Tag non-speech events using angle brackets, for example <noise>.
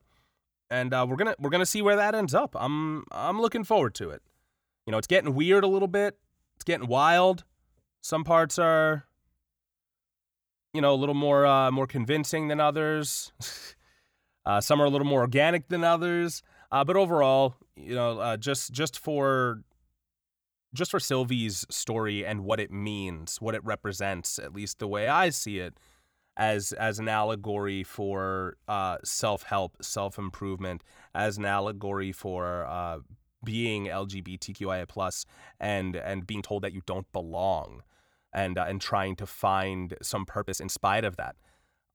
and uh, we're gonna we're gonna see where that ends up. I'm I'm looking forward to it. You know, it's getting weird a little bit. It's getting wild. Some parts are, you know, a little more uh, more convincing than others. <laughs> uh, some are a little more organic than others. Uh, but overall, you know, uh, just just for just for Sylvie's story and what it means, what it represents, at least the way I see it. As, as an allegory for uh, self help, self improvement, as an allegory for uh, being LGBTQIA plus, and and being told that you don't belong, and, uh, and trying to find some purpose in spite of that,